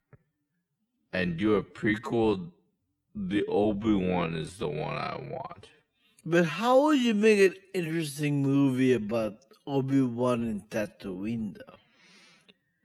and do a prequel, the Obi-Wan is the one I want. But how would you make an interesting movie about Obi-Wan and Tatooine though?